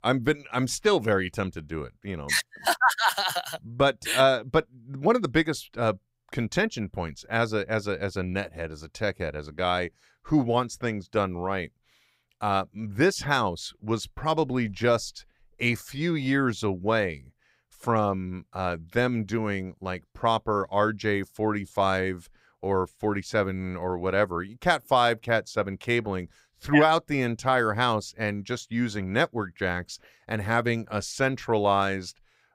I' been I'm still very tempted to do it, you know but uh, but one of the biggest uh, contention points as a, as, a, as a net head, as a tech head, as a guy who wants things done right, uh, this house was probably just a few years away. From uh, them doing like proper RJ forty five or forty seven or whatever cat five cat seven cabling throughout yeah. the entire house and just using network jacks and having a centralized